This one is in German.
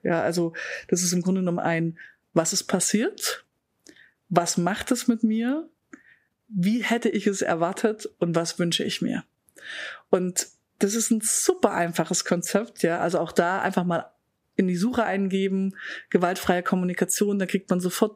Ja, also das ist im Grunde nur ein was ist passiert? Was macht es mit mir? Wie hätte ich es erwartet? Und was wünsche ich mir? Und das ist ein super einfaches Konzept, ja. Also auch da einfach mal in die Suche eingeben. Gewaltfreie Kommunikation, da kriegt man